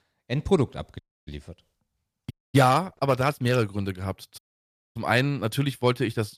Endprodukt abgeliefert. Ja, aber da hat es mehrere Gründe gehabt. Zum einen, natürlich wollte ich das